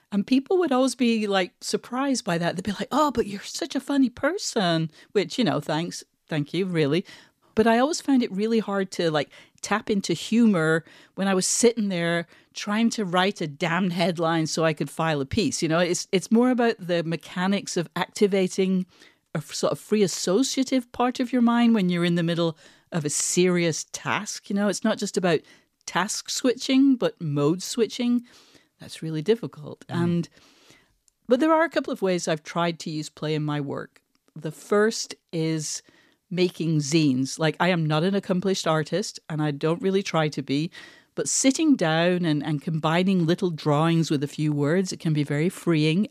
and people would always be like surprised by that they'd be like oh but you're such a funny person which you know thanks thank you really but i always find it really hard to like tap into humor when i was sitting there trying to write a damn headline so i could file a piece you know it's it's more about the mechanics of activating a sort of free associative part of your mind when you're in the middle of a serious task you know it's not just about task switching but mode switching that's really difficult mm. and but there are a couple of ways i've tried to use play in my work the first is making zines like i am not an accomplished artist and i don't really try to be but sitting down and, and combining little drawings with a few words it can be very freeing